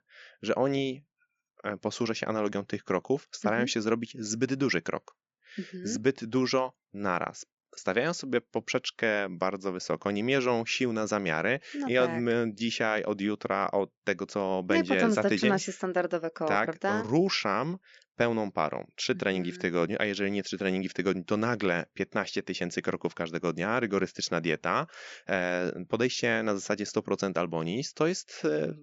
że oni, posłużę się analogią tych kroków, starają mhm. się zrobić zbyt duży krok. Zbyt dużo naraz. Stawiają sobie poprzeczkę bardzo wysoko, nie mierzą sił na zamiary no tak. i od dzisiaj, od jutra, od tego, co no będzie. Nie potem za tydzień, zaczyna się standardowe koło, tak, prawda? Ruszam pełną parą Trzy treningi hmm. w tygodniu, a jeżeli nie trzy treningi w tygodniu, to nagle 15 tysięcy kroków każdego dnia rygorystyczna dieta, podejście na zasadzie 100% albo nic to jest,